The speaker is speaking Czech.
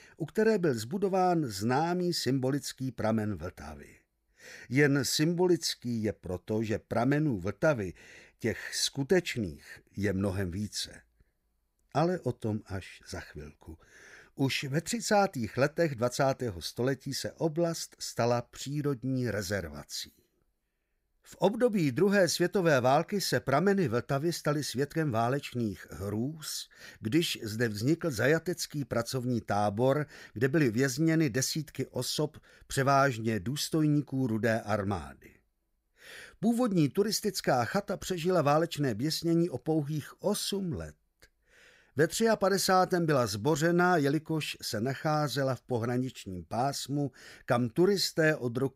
u které byl zbudován známý symbolický pramen Vltavy. Jen symbolický je proto, že pramenů vltavy těch skutečných je mnohem více. Ale o tom až za chvilku. Už ve třicátých letech 20. století se oblast stala přírodní rezervací. V období druhé světové války se prameny Vltavy staly světkem válečných hrůz, když zde vznikl zajatecký pracovní tábor, kde byly vězněny desítky osob, převážně důstojníků rudé armády. Původní turistická chata přežila válečné běsnění o pouhých 8 let. Ve 53. byla zbořena, jelikož se nacházela v pohraničním pásmu, kam turisté od